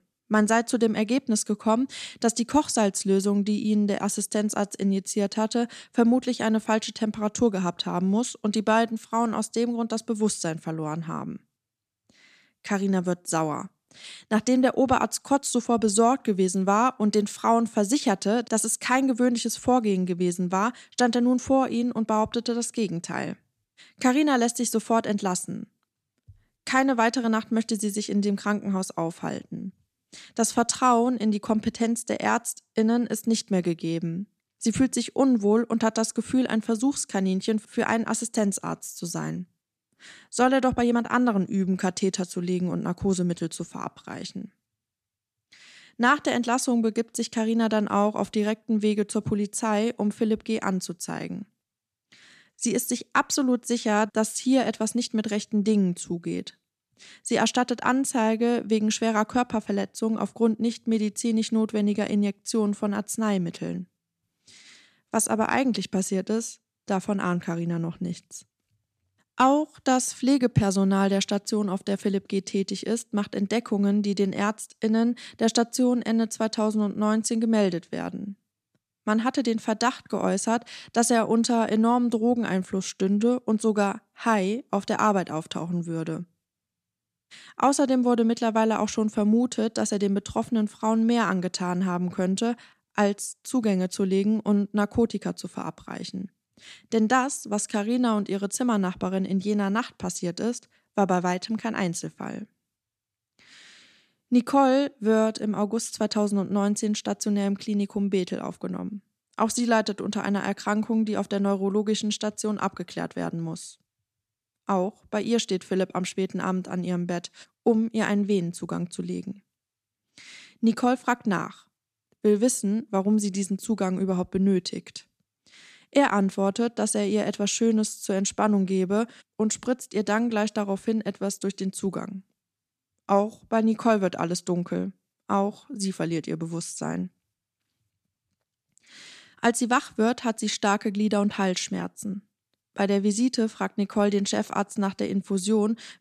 Man sei zu dem Ergebnis gekommen, dass die Kochsalzlösung, die ihnen der Assistenzarzt initiiert hatte, vermutlich eine falsche Temperatur gehabt haben muss und die beiden Frauen aus dem Grund das Bewusstsein verloren haben. Karina wird sauer. Nachdem der Oberarzt kurz zuvor besorgt gewesen war und den Frauen versicherte, dass es kein gewöhnliches Vorgehen gewesen war, stand er nun vor ihnen und behauptete das Gegenteil. Karina lässt sich sofort entlassen. Keine weitere Nacht möchte sie sich in dem Krankenhaus aufhalten. Das Vertrauen in die Kompetenz der Ärztinnen ist nicht mehr gegeben. Sie fühlt sich unwohl und hat das Gefühl, ein Versuchskaninchen für einen Assistenzarzt zu sein soll er doch bei jemand anderen üben Katheter zu legen und Narkosemittel zu verabreichen. Nach der Entlassung begibt sich Karina dann auch auf direkten Wege zur Polizei, um Philipp G anzuzeigen. Sie ist sich absolut sicher, dass hier etwas nicht mit rechten Dingen zugeht. Sie erstattet Anzeige wegen schwerer Körperverletzung aufgrund nicht medizinisch notwendiger Injektion von Arzneimitteln. Was aber eigentlich passiert ist, davon ahnt Karina noch nichts. Auch das Pflegepersonal der Station, auf der Philipp G. tätig ist, macht Entdeckungen, die den ÄrztInnen der Station Ende 2019 gemeldet werden. Man hatte den Verdacht geäußert, dass er unter enormem Drogeneinfluss stünde und sogar high auf der Arbeit auftauchen würde. Außerdem wurde mittlerweile auch schon vermutet, dass er den betroffenen Frauen mehr angetan haben könnte, als Zugänge zu legen und Narkotika zu verabreichen. Denn das, was Karina und ihre Zimmernachbarin in jener Nacht passiert ist, war bei weitem kein Einzelfall. Nicole wird im August 2019 stationär im Klinikum Bethel aufgenommen. Auch sie leidet unter einer Erkrankung, die auf der neurologischen Station abgeklärt werden muss. Auch bei ihr steht Philipp am späten Abend an ihrem Bett, um ihr einen Venenzugang zu legen. Nicole fragt nach, will wissen, warum sie diesen Zugang überhaupt benötigt. Er antwortet, dass er ihr etwas Schönes zur Entspannung gebe und spritzt ihr dann gleich daraufhin etwas durch den Zugang. Auch bei Nicole wird alles dunkel. Auch sie verliert ihr Bewusstsein. Als sie wach wird, hat sie starke Glieder und Halsschmerzen. Bei der Visite fragt Nicole den Chefarzt nach der Infusion,